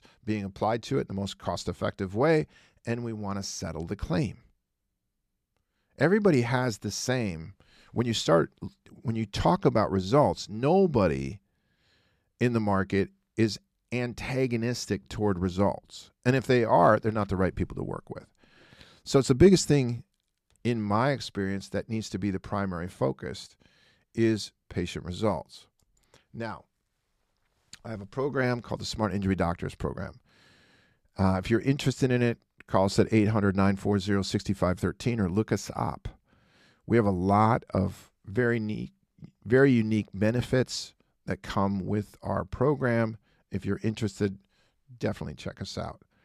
being applied to it in the most cost-effective way, and we want to settle the claim everybody has the same when you start when you talk about results nobody in the market is antagonistic toward results and if they are they're not the right people to work with so it's the biggest thing in my experience that needs to be the primary focus is patient results now i have a program called the smart injury doctors program uh, if you're interested in it call us at 800-940-6513 or look us up. We have a lot of very neat, very unique benefits that come with our program. If you're interested, definitely check us out.